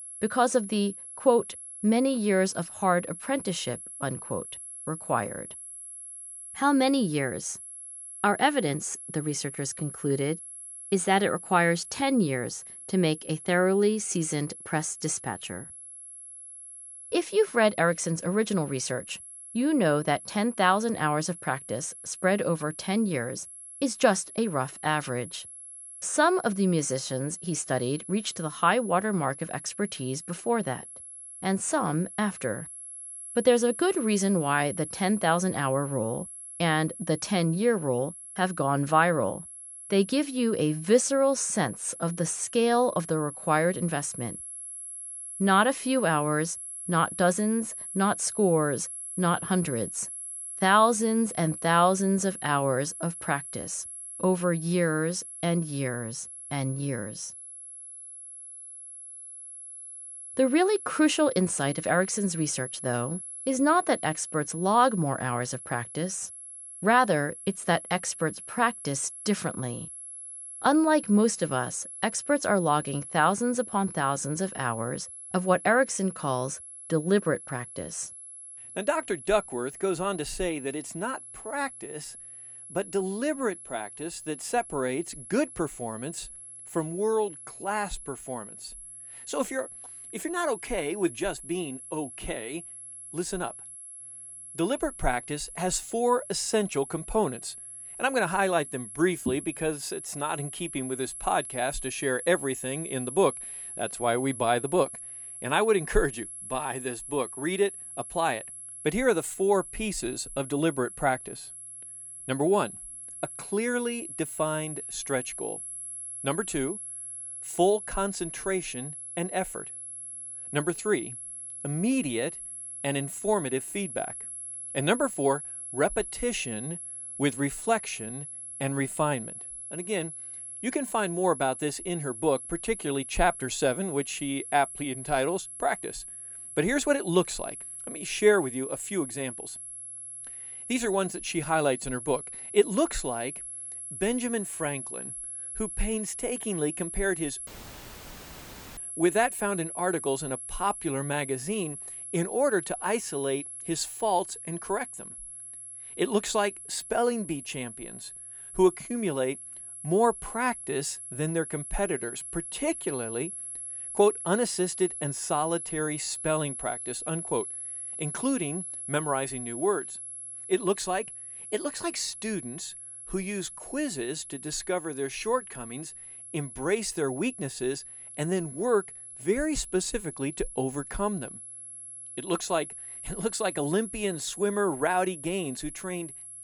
because of the quote, Many years of hard apprenticeship, unquote, required. How many years? Our evidence, the researchers concluded, is that it requires 10 years to make a thoroughly seasoned press dispatcher. If you've read Erickson's original research, you know that 10,000 hours of practice spread over 10 years is just a rough average. Some of the musicians he studied reached the high water mark of expertise before that. And some after. But there's a good reason why the 10,000 hour rule and the 10 year rule have gone viral. They give you a visceral sense of the scale of the required investment. Not a few hours, not dozens, not scores, not hundreds. Thousands and thousands of hours of practice over years and years and years. The really crucial insight of Erickson's research, though, is not that experts log more hours of practice. Rather, it's that experts practice differently. Unlike most of us, experts are logging thousands upon thousands of hours of what Erickson calls deliberate practice. Now, Dr. Duckworth goes on to say that it's not practice, but deliberate practice that separates good performance from world class performance. So if you're if you're not okay with just being okay, listen up. Deliberate practice has four essential components, and I'm going to highlight them briefly because it's not in keeping with this podcast to share everything in the book. That's why we buy the book. And I would encourage you buy this book, read it, apply it. But here are the four pieces of deliberate practice number one, a clearly defined stretch goal, number two, full concentration and effort. Number three, immediate and informative feedback. And number four, repetition with reflection and refinement. And again, you can find more about this in her book, particularly Chapter 7, which she aptly entitles Practice. But here's what it looks like. Let me share with you a few examples. These are ones that she highlights in her book. It looks like Benjamin Franklin, who painstakingly compared his with that found in articles in a popular magazine in order to isolate his faults and correct them it looks like spelling bee champions who accumulate more practice than their competitors particularly quote unassisted and solitary spelling practice unquote including memorizing new words it looks like it looks like students who use quizzes to discover their shortcomings embrace their weaknesses and then work very specifically to overcome them it looks, like, it looks like olympian swimmer rowdy gaines who trained